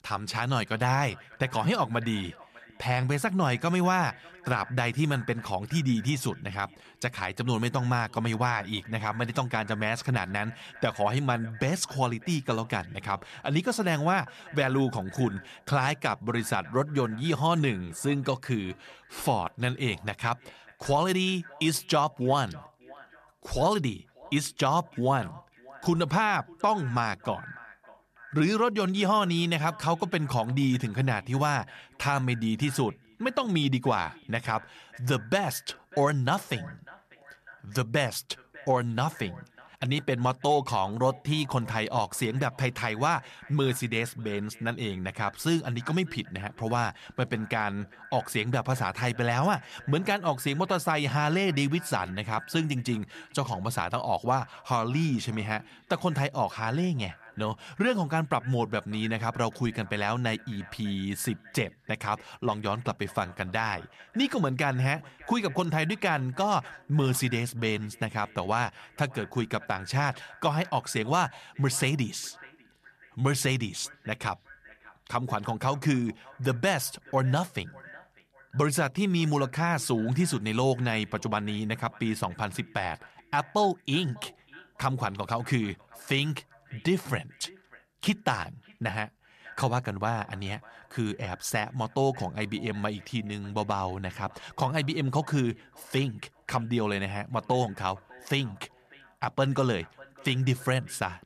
ทำช้าหน่อยก็ได้แต่ขอให้ออกมาดีแพงไปสักหน่อยก็ไม่ว่าตราบใดที่มันเป็นของที่ดีที่สุดนะครับจะขายจำนวนไม่ต้องมากก็ไม่ว่าอีกนะครับไม่ได้ต้องการจะแมสขนาดนั้นแต่ขอให้มัน best quality กันแล้วกันนะครับอันนี้ก็แสดงว่าแวลูของคุณคล้ายกับบริษัทรถยนต์ยี่ห้อหนึ่งซึ่งก็คือ Ford นั่นเองนะครับ Quality Quality is job one. Quality is job job one one คุณภาพต้องมาก่อนหรือรถยนต์ยี่ห้อนี้นะครับเขาก็เป็นของดีถึงขนาดที่ว่าถ้าไม่ดีที่สุดไม่ต้องมีดีกว่านะครับ the best or nothing the best or nothing อันนี้เป็นมอตโต้ของรถที่คนไทยออกเสียงแบบไทยๆว่า mercedes-benz นั่นเองนะครับซึ่งอันนี้ก็ไม่ผิดนะฮะเพราะว่ามันเป็นการออกเสียงแบบภาษาไทยไปแล้วอะ่ะเหมือนการออกเสียงมอเตอร์ไซค์ฮาร์เล d ด v วิสันนะครับซึ่งจริงๆเจ้าของภาษาต้องออกว่า h a r l e y ใช่ไหมฮะแต่คนไทยออกฮาร์เลไง No. เรื่องของการปรับโหมดแบบนี้นะครับเราคุยกันไปแล้วใน EP 17นะครับลองย้อนกลับไปฟังกันได้นี่ก็เหมือนกันฮะคุยกับคนไทยด้วยกันก็ Mercedes-Benz นะครับแต่ว่าถ้าเกิดคุยกับต่างชาติก็ให้ออกเสียงว่า MercedesMercedes นะครับคำขวัญของเขาคือ the best or nothing บริษัทที่มีมูลค่าสูงที่สุดในโลกในปัจจุบันนี้นะครับปี2018 Apple Inc คำขวัญของเขาคือ think different คิดต่างน,นะฮะเขาว่ากันว่าอันนี้คือแอบแสมอโต้ของ IBM มาอีกทีหนึ่งเบาๆนะครับของ IBM เอ็ขาคือ think คำเดียวเลยนะฮะมอโต้ของเขา think Apple ก็เลย think different ซะ